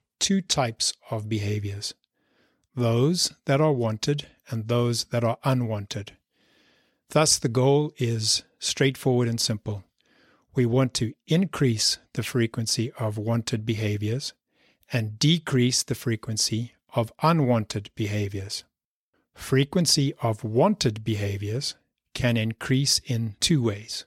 two types of behaviors those that are wanted and those that are unwanted. Thus, the goal is straightforward and simple. We want to increase the frequency of wanted behaviors. And decrease the frequency of unwanted behaviors. Frequency of wanted behaviors can increase in two ways.